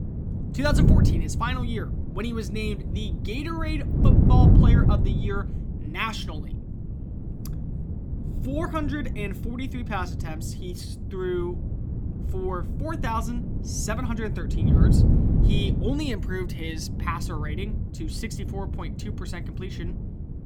his final year, when he was named the Gatorade Football Player of the Year nationally. 443 pass attempts, he threw. For 4,713 yards. He only improved his passer rating to 64.2% completion,